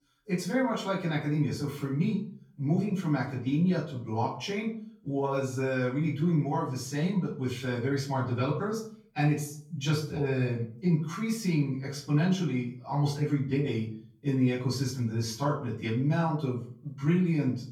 it's very much like in academia. So for me, moving from academia to blockchain, was uh, really doing more of the same, but with uh, very smart developers. And it's just uh, increasing exponentially almost every day in the ecosystem that is starting it. The amount of brilliant uh,